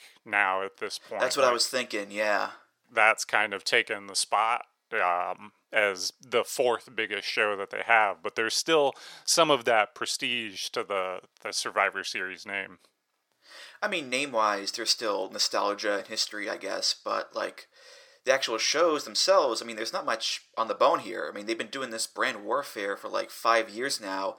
now at this point? That's what like, I was thinking. Yeah that's kind of taken the spot um, as the fourth biggest show that they have but there's still some of that prestige to the, the survivor series name i mean name wise there's still nostalgia and history i guess but like the actual shows themselves i mean there's not much on the bone here i mean they've been doing this brand warfare for like five years now